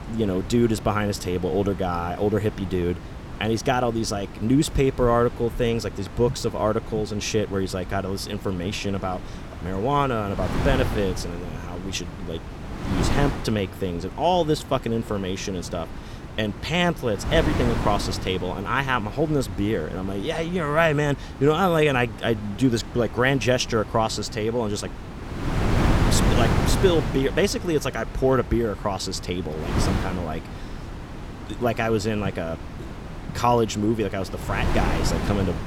you know, dude is behind his table, older guy, older hippie dude. And he's got all these, like, newspaper article things, like these books of articles and shit, where he's like got all this information about about marijuana and about the benefits and how we should, like, Use hemp to make things, and all this fucking information and stuff, and pamphlets, everything across this table. And I have, I'm holding this beer, and I'm like, yeah, you're right, man. You know, i like, and I, I do this like grand gesture across this table, and just like, sp- like spill beer. Basically, it's like I poured a beer across this table, like some kind of like, like I was in like a college movie, like I was the frat guys like coming to